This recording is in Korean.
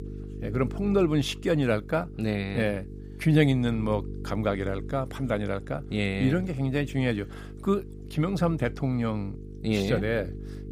예, 그런 폭넓은 식견이랄까? 네. 예. 균형 있는 뭐, 감각이랄까 판단이랄까 예. 이런 게 굉장히 중요해죠그 김영삼 대통령 예. 시절에